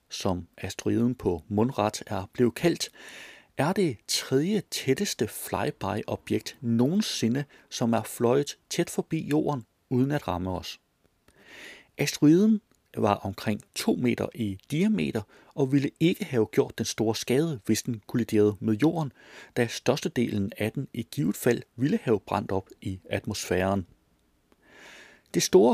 som asteroiden på mundret er blevet kaldt, er det tredje tætteste flyby-objekt nogensinde, som er fløjet tæt forbi jorden uden at ramme os. Asteroiden var omkring 2 meter i diameter og ville ikke have gjort den store skade, hvis den kolliderede med jorden, da størstedelen af den i givet fald ville have brændt op i atmosfæren. Det store